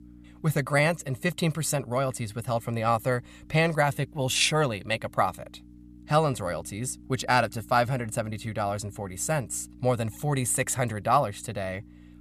With a grant and 15% royalties withheld from the author, Pangraphic will surely make a profit. Helen's royalties, which add up to $572.40, more than $4,600 today,